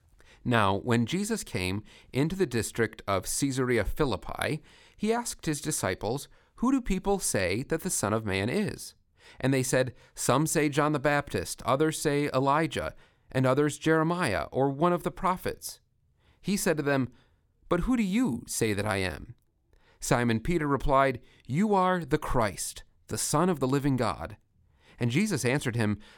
Now, when Jesus came into the district of Caesarea Philippi, he asked his disciples, Who do people say that the Son of Man is? And they said, Some say John the Baptist, others say Elijah. And others, Jeremiah, or one of the prophets. He said to them, But who do you say that I am? Simon Peter replied, You are the Christ, the Son of the living God. And Jesus answered him,